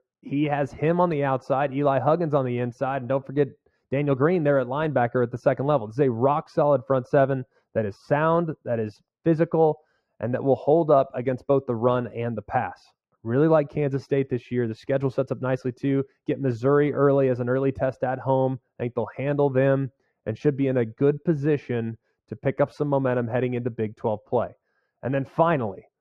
he has him on the outside eli huggins on the inside and don't forget daniel green there at linebacker at the second level it's a rock solid front seven that is sound that is physical and that will hold up against both the run and the pass really like kansas state this year the schedule sets up nicely too get missouri early as an early test at home i think they'll handle them and should be in a good position to pick up some momentum heading into big 12 play and then finally